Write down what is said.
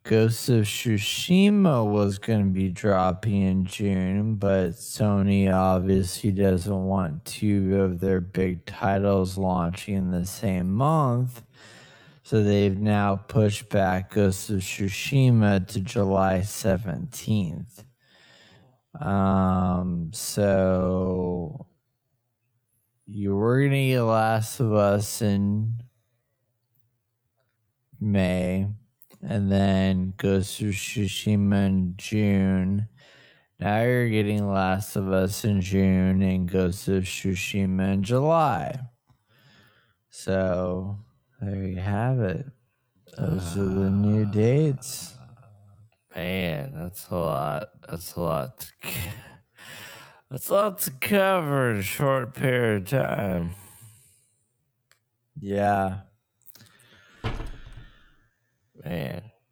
Ghost of Tsushima was going to be dropping in June, but Sony obviously doesn't want two of their big titles launching in the same month. So they've now pushed back Ghost of Tsushima to July 17th. Um, so you were going to get Last of Us in May and then Ghost of Tsushima in June. Now you're getting Last of Us in June and Ghost of Tsushima in July. So there you have it, those uh, are the new dates. Man, that's a lot. That's a lot to co- that's a lot to cover in a short period of time. Yeah, man,